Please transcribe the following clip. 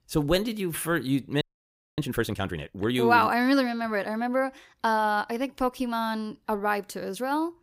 So when did you first you mentioned first encountering it? Were you? Wow, I really remember it. I remember. Uh, I think Pokemon arrived to Israel.